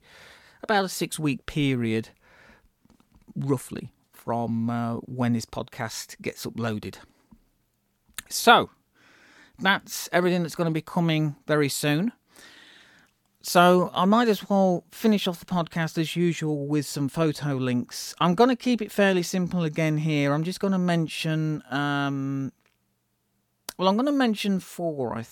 about a six week period roughly from uh, when this podcast gets uploaded. So that's everything that's going to be coming very soon. So I might as well finish off the podcast as usual with some photo links. I'm going to keep it fairly simple again here. I'm just going to mention, um, well, I'm going to mention four, I